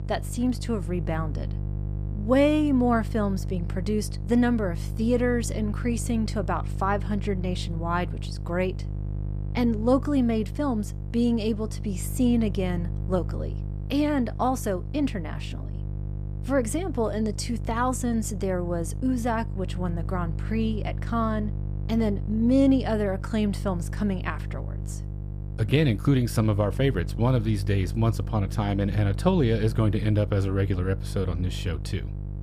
that seems to have rebounded. Way more films being produced, the number of theaters increasing to about 500 nationwide, which is great. And locally made films being able to be seen again locally and also internationally. For example, in the 2000s, there was Uzak, which won the Grand Prix at Cannes, and then many other acclaimed films coming afterwards. Again, including some of our favorites, one of these days, Once Upon a Time in Anatolia is going to end up as a regular episode on this show, too.